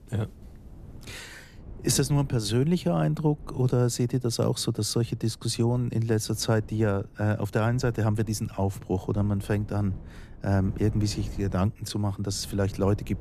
Ja. Ist das nur ein persönlicher Eindruck oder seht ihr das auch so, dass solche Diskussionen in letzter Zeit, die ja, äh, auf der einen Seite haben wir diesen Aufbruch oder man fängt an, äh, irgendwie sich die Gedanken zu machen, dass es vielleicht Leute